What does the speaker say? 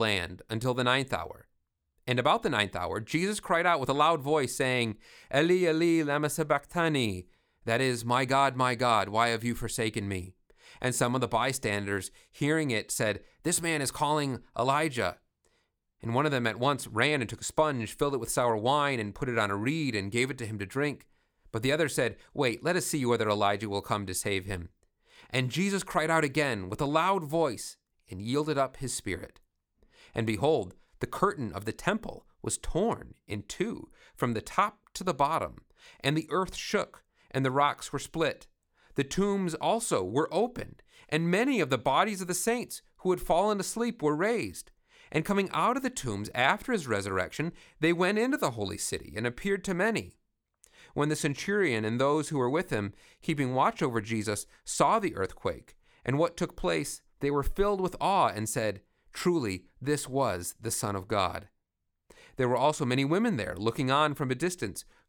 until the ninth hour. And about the ninth hour, Jesus cried out with a loud voice, saying, Eli, Eli, Lama Sabachthani, that is, My God, my God, why have you forsaken me? And some of the bystanders, hearing it, said, This man is calling Elijah. And one of them at once ran and took a sponge, filled it with sour wine, and put it on a reed and gave it to him to drink. But the other said, Wait, let us see whether Elijah will come to save him. And Jesus cried out again with a loud voice, and yielded up his spirit. And behold, the curtain of the temple was torn in two from the top to the bottom, and the earth shook, and the rocks were split. The tombs also were opened, and many of the bodies of the saints who had fallen asleep were raised. And coming out of the tombs after his resurrection, they went into the holy city, and appeared to many. When the centurion and those who were with him, keeping watch over Jesus, saw the earthquake and what took place, they were filled with awe and said, Truly this was the Son of God. There were also many women there, looking on from a distance,